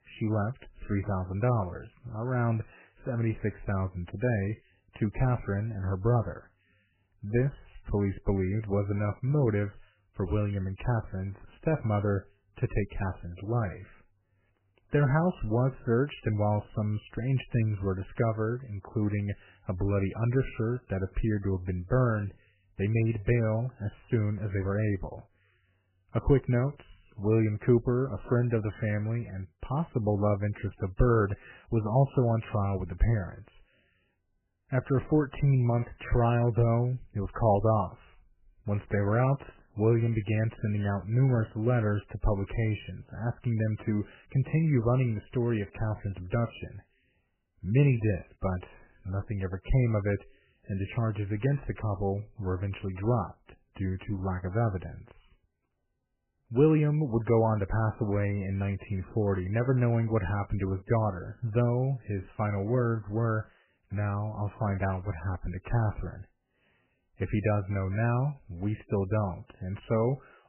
she left $3,000, around $76,000 today, to Catherine and her brother. This, police believed, was enough motive for William and Catherine's stepmother to take Catherine's life. Their house was searched, and while some strange things were discovered, including a bloody undershirt that appeared to have been burned, they made bail as soon as they were able. A quick note William Cooper, a friend of the family and possible love interest of Bird, was also on trial with the parents. After a fourteen month trial, though, it was called off. Once they were out, William began sending out numerous letters to publications, asking them to continue running the story of Catherine's abduction. Many did, but nothing ever came of it. And the charges against the couple were eventually dropped due to lack of evidence. William would go on to pass away in 1940, never knowing what happened to his daughter, though his final words were, Now I'll find out what happened to Catherine. If he does know now, we still don't, and so